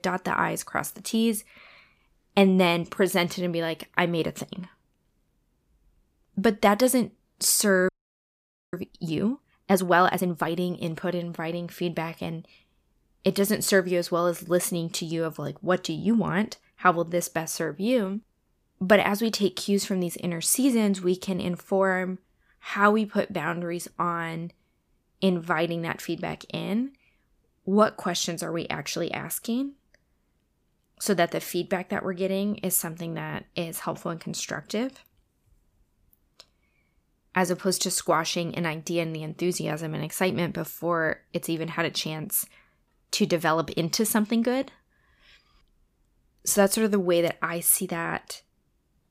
dot the i's cross the t's and then present it and be like i made a thing but that doesn't serve you as well as inviting input inviting feedback and it doesn't serve you as well as listening to you of like what do you want how will this best serve you but as we take cues from these inner seasons we can inform how we put boundaries on inviting that feedback in what questions are we actually asking so that the feedback that we're getting is something that is helpful and constructive as opposed to squashing an idea and the enthusiasm and excitement before it's even had a chance to develop into something good. So that's sort of the way that I see that